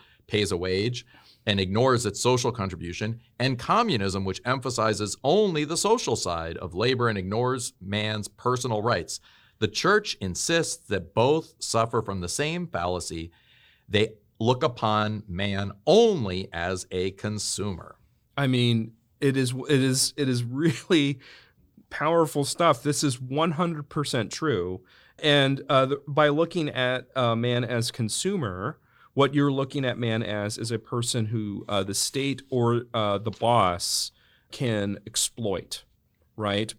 pays a wage, and ignores its social contribution, and communism which emphasizes only the social side of labor and ignores man's personal rights the church insists that both suffer from the same fallacy they look upon man only as a consumer i mean it is, it is, it is really powerful stuff this is 100% true and uh, the, by looking at uh, man as consumer what you're looking at man as is a person who uh, the state or uh, the boss can exploit right